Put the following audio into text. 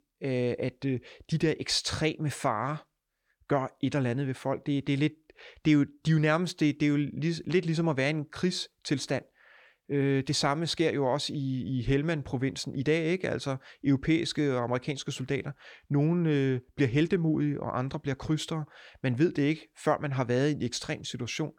at øh, de der ekstreme fare, gør et eller andet ved folk. Det, det, er, lidt, det er, jo, de er jo nærmest, det, det er jo lidt ligesom at være i en krigstilstand, det samme sker jo også i helmand provinsen i dag, ikke altså europæiske og amerikanske soldater. Nogle bliver heldemodige, og andre bliver krystere. Man ved det ikke, før man har været i en ekstrem situation.